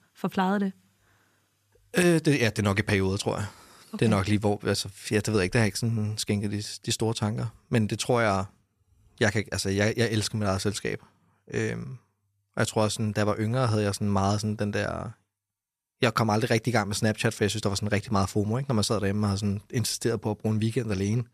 får plejet det? Øh, det? Ja, det er nok i perioder, tror jeg. Okay. Det er nok lige hvor, altså jeg det ved jeg ikke, det har ikke sådan skænket de, de store tanker, men det tror jeg, Jeg kan, altså jeg, jeg elsker mit eget selskab. Øhm. Og jeg tror også, da jeg var yngre, havde jeg sådan meget sådan den der... Jeg kom aldrig rigtig i gang med Snapchat, for jeg synes, der var sådan rigtig meget FOMO, ikke? når man sad derhjemme og har sådan insisteret på at bruge en weekend alene,